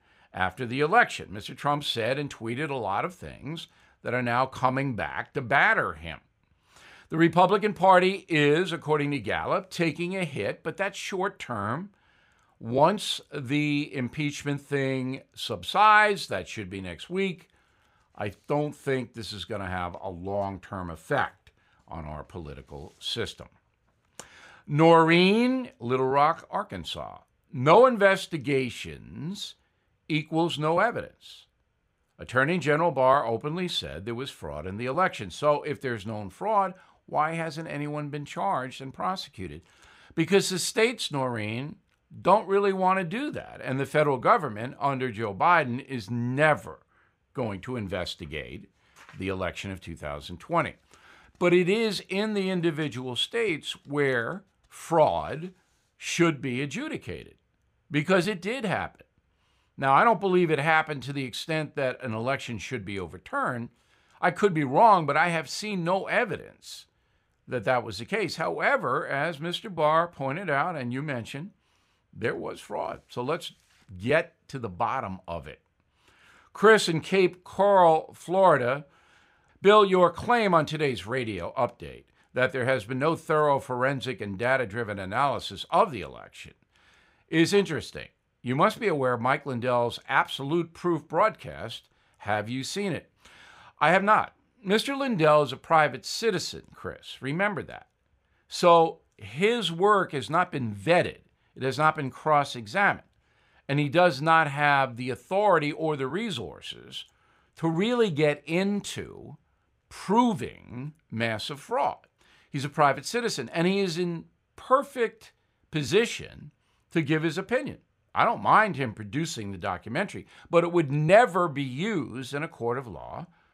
after the election mr trump said and tweeted a lot of things that are now coming back to batter him the Republican Party is, according to Gallup, taking a hit, but that's short term. Once the impeachment thing subsides, that should be next week, I don't think this is going to have a long term effect on our political system. Noreen Little Rock, Arkansas. No investigations equals no evidence. Attorney General Barr openly said there was fraud in the election. So if there's known fraud, why hasn't anyone been charged and prosecuted? Because the states, Noreen, don't really want to do that. And the federal government under Joe Biden is never going to investigate the election of 2020. But it is in the individual states where fraud should be adjudicated because it did happen. Now, I don't believe it happened to the extent that an election should be overturned. I could be wrong, but I have seen no evidence that that was the case. However, as Mr. Barr pointed out and you mentioned, there was fraud. So let's get to the bottom of it. Chris in Cape Coral, Florida, bill your claim on today's radio update that there has been no thorough forensic and data-driven analysis of the election is interesting. You must be aware of Mike Lindell's absolute proof broadcast. Have you seen it? I have not. Mr. Lindell is a private citizen, Chris. Remember that. So his work has not been vetted. It has not been cross examined. And he does not have the authority or the resources to really get into proving massive fraud. He's a private citizen and he is in perfect position to give his opinion. I don't mind him producing the documentary, but it would never be used in a court of law.